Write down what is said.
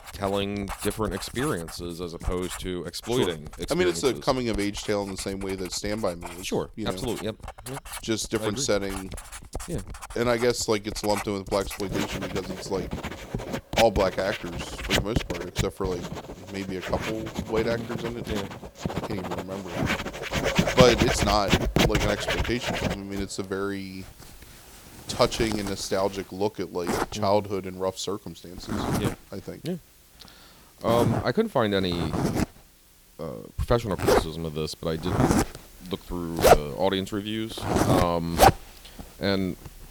Telling different experiences as opposed to exploiting. Sure. Experiences. I mean, it's a coming of age tale in the same way that Stand By Me is. Sure. You Absolutely. Know. Yep. yep. Just different setting. Yeah. And I guess like it's lumped in with Black Exploitation because it's like all black actors for the most part, except for like maybe a couple white mm-hmm. actors in it. Yeah. I can't even remember. But it's not like an exploitation film. I mean, it's a very touching and nostalgic look at like childhood mm. and rough circumstances. Yeah. I think. Yeah. Um, I couldn't find any uh, professional criticism of this, but I did look through the audience reviews. Um, and